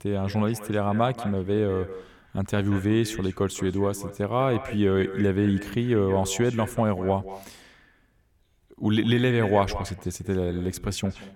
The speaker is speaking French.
un journaliste Télérama qui m'avait euh, interviewé sur l'école suédoise, etc. Et puis euh, il avait écrit euh, en Suède l'enfant est roi ou l'élève est roi, je crois. Que c'était c'était la, l'expression.